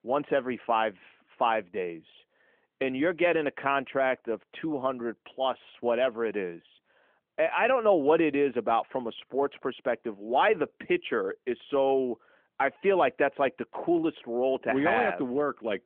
once every five five days. And you're getting a contract of 200 plus, whatever it is. I don't know what it is about from a sports perspective, why the pitcher is so. I feel like that's like the coolest role to we have. We only have to work